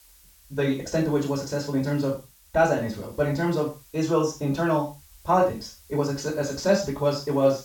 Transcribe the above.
the extent to which it was successful in terms of gaza and israel. but in terms of israel's internal politics, it was a, a success because it was,